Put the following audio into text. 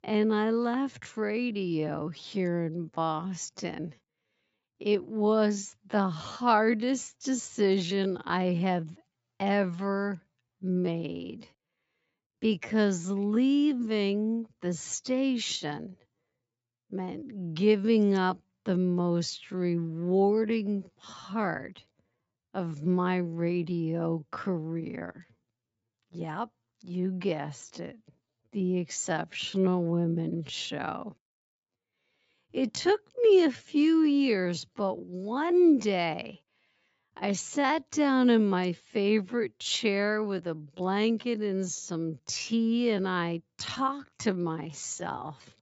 and i left radio here in boston it was the hardest decision i have ever made because leaving the station meant giving up the most rewarding part of my radio career yep you guessed it the exceptional women show it took me a few years but one day I sat down in my favorite chair with a blanket and some tea and I talked to myself.